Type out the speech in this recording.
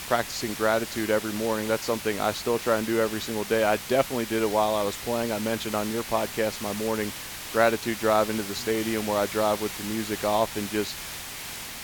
practicing gratitude every morning. That's something I still try and do every single day. I definitely did it while I was playing, I mentioned on your podcast my morning gratitude drive into the stadium where I drive with the music off and just